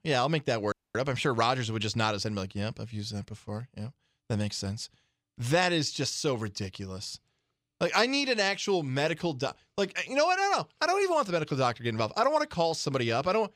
Yeah, I'll make that word up. I'm sure Rogers would just nod his head and be like, Yep, I've used that before. Yeah. That makes sense. That is just so ridiculous. Like, I need an actual medical doc like you know what? I don't know. I don't even want the medical doctor to get involved. I don't want to call somebody up. I don't